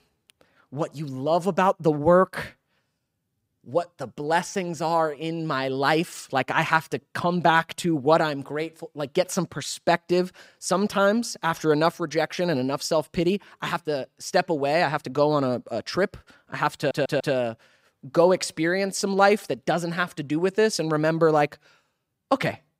what you love about the work, what the blessings are in my life like I have to come back to what i 'm grateful, like get some perspective sometimes after enough rejection and enough self pity I have to step away, I have to go on a, a trip I have to Go experience some life that doesn't have to do with this and remember, like, okay,